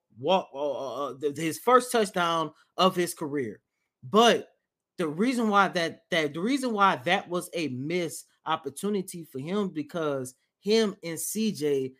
his first touchdown of his career. But the reason why that that the reason why that was a miss opportunity for him because him and CJ